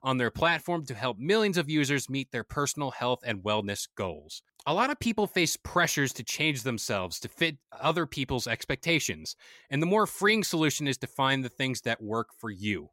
on their platform to help millions of users meet their personal health and wellness goals. A lot of people face pressures to change themselves to fit other people's expectations. And the more freeing solution is to find the things that work for you.